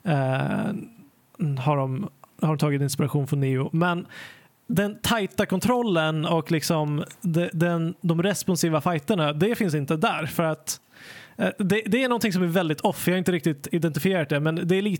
eh, har, de, har de tagit inspiration från NEO. Men den tajta kontrollen och liksom de, den, de responsiva fighterna, det finns inte där för att eh, det, det är någonting som är väldigt off, jag har inte riktigt identifierat det, men det är